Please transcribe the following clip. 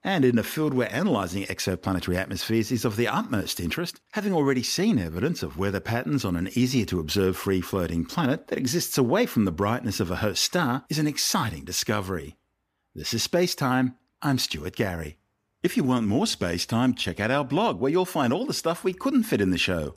And in a field where analysing exoplanetary atmospheres is of the utmost interest, having already seen evidence of weather patterns on an easier-to-observe free-floating planet that exists away from the brightness of a host star is an exciting discovery. This is Spacetime. I'm Stuart Gary. If you want more Spacetime, check out our blog where you'll find all the stuff we couldn't fit in the show,